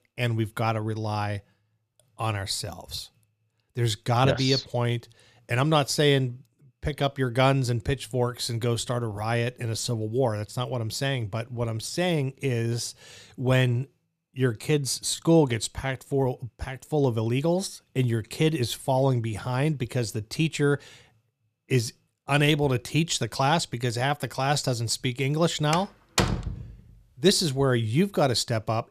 and we've got to rely on ourselves. There's gotta yes. be a point, and I'm not saying pick up your guns and pitchforks and go start a riot in a civil war. That's not what I'm saying. But what I'm saying is, when your kid's school gets packed full, packed full of illegals, and your kid is falling behind because the teacher is unable to teach the class because half the class doesn't speak English now. This is where you've got to step up.